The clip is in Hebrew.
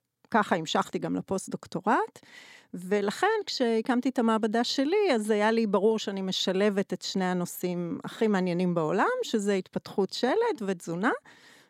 המשכתי גם לפוסט-דוקטורט. ולכן כשהקמתי את המעבדה שלי, אז היה לי ברור שאני משלבת את שני הנושאים הכי מעניינים בעולם, שזה התפתחות שלד ותזונה,